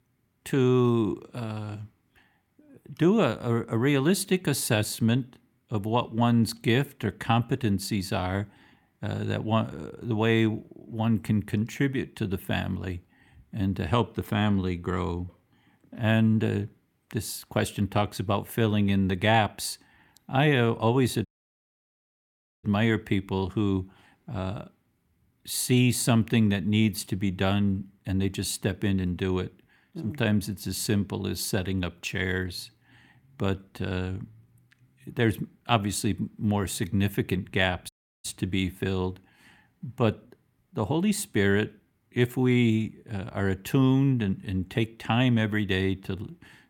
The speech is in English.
to uh, do a, a realistic assessment of what one's gift or competencies are, uh, that one, the way one can contribute to the family, and to help the family grow, and uh, this question talks about filling in the gaps. I uh, always admire people who uh, see something that needs to be done and they just step in and do it. Sometimes it's as simple as setting up chairs, but uh, there's obviously more significant gaps to be filled. But the Holy Spirit, if we uh, are attuned and, and take time every day to,